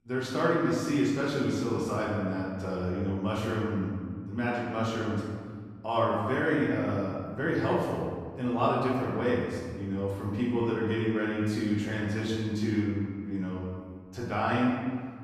they're starting to see especially with psilocybin that uh you know mushroom the magic mushrooms are very uh very helpful in a lot of different ways you know from people that are getting ready to transition to you know to dying